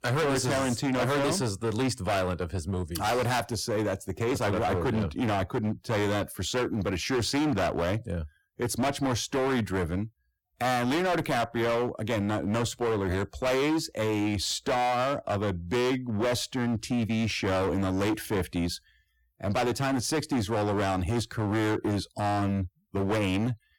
I heard for this a Tarantino. Is, I heard film. this is the least violent of his movies. I would have to say that's the case. That's I, heard, I couldn't, yeah. you know, I couldn't tell you that for certain, but it sure seemed that way. Yeah. It's much more story driven. And Leonardo DiCaprio, again, no, no spoiler here, plays a star of a big Western TV show in the late 50s. And by the time the 60s roll around, his career is on the wane